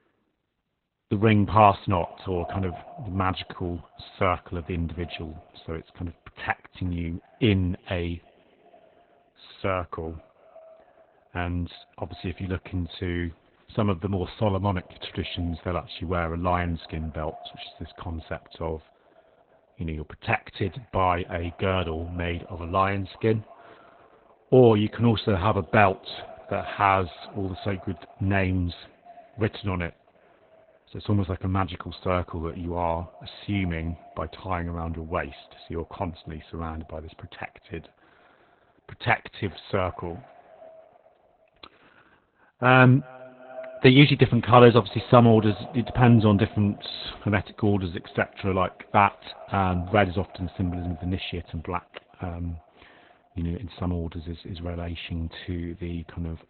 the ring pass knot, or kind of the magical circle of the individual. So it's kind of protecting you in a circle. And obviously, if you look into some of the more Solomonic traditions, they'll actually wear a lion skin belt, which is this concept of, you know, you're protected by a girdle made of a lion skin. Or you can also have a belt that has all the sacred names written on it so it's almost like a magical circle that you are assuming by tying around your waist so you're constantly surrounded by this protected protective circle um, they're usually different colors obviously some orders it depends on different hermetic orders etc like that um, red is often symbolism of the initiate and black um, you know in some orders is, is relation to the kind of